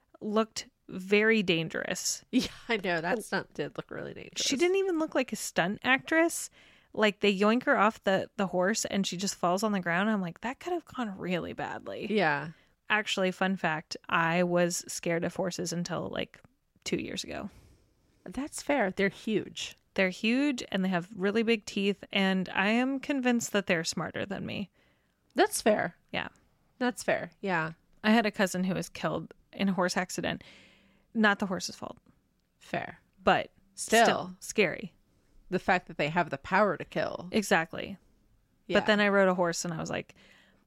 Looked very dangerous. Yeah, I know that stunt did look really dangerous. She didn't even look like a stunt actress. Like they yoink her off the the horse and she just falls on the ground. I'm like, that could have gone really badly. Yeah. Actually, fun fact: I was scared of horses until like two years ago. That's fair. They're huge. They're huge, and they have really big teeth. And I am convinced that they're smarter than me. That's fair. Yeah. That's fair. Yeah. I had a cousin who was killed in a horse accident. Not the horse's fault. Fair. But still, still scary. The fact that they have the power to kill. Exactly. Yeah. But then I rode a horse and I was like,